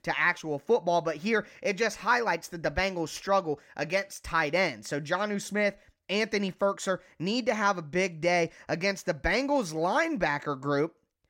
to actual football, but here it just highlights that the Bengals struggle against tight ends. So, Jonu Smith. Anthony Furkser need to have a big day against the Bengals linebacker group.